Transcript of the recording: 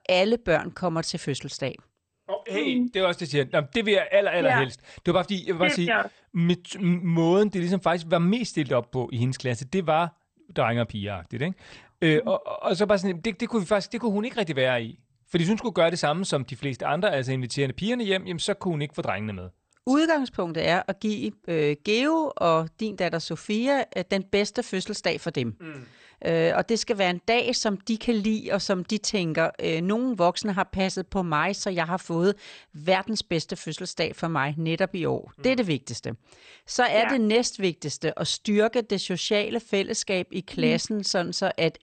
alle børn kommer til fødselsdag. Oh, hey. det er også det, jeg siger. Det vil jeg aller, aller helst. Det var ja. bare fordi, jeg bare måden, det ligesom faktisk var mest stilt op på i hendes klasse, det var drenge og piger Og det kunne hun ikke rigtig være i. For hvis hun skulle gøre det samme som de fleste andre altså inviterende pigerne hjem, jamen, så kunne hun ikke få drengene med. Udgangspunktet er at give øh, Geo og din datter Sofia den bedste fødselsdag for dem. Mm. Øh, og det skal være en dag, som de kan lide, og som de tænker. Øh, Nogle voksne har passet på mig, så jeg har fået verdens bedste fødselsdag for mig netop i år. Mm. Det er det vigtigste. Så er ja. det næst vigtigste at styrke det sociale fællesskab i klassen, mm. sådan så, at